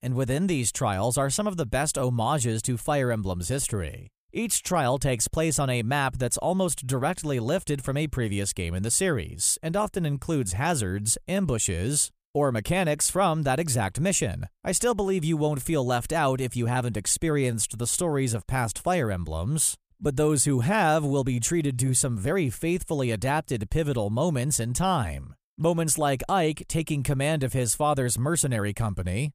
and within these trials are some of the best homages to Fire Emblem's history. Each trial takes place on a map that's almost directly lifted from a previous game in the series, and often includes hazards, ambushes, or mechanics from that exact mission. I still believe you won't feel left out if you haven't experienced the stories of past Fire Emblems. But those who have will be treated to some very faithfully adapted pivotal moments in time. Moments like Ike taking command of his father's mercenary company,